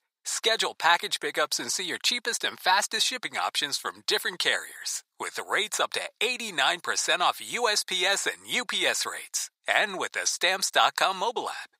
Schedule package pickups and see your cheapest and fastest shipping options from different carriers with rates up to 89% off USPS and UPS rates. And with the stamps.com mobile app,